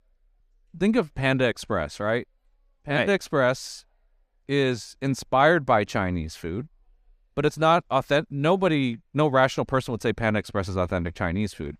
think of Panda Express, right? Panda right. Express is inspired by chinese food but it's not authentic nobody no rational person would say panda express is authentic chinese food